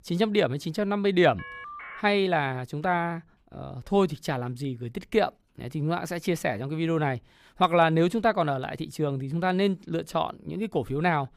900 điểm đến 950 điểm hay là chúng ta Ờ, thôi thì chả làm gì gửi tiết kiệm. thì chúng ta sẽ chia sẻ trong cái video này. Hoặc là nếu chúng ta còn ở lại thị trường thì chúng ta nên lựa chọn những cái cổ phiếu nào,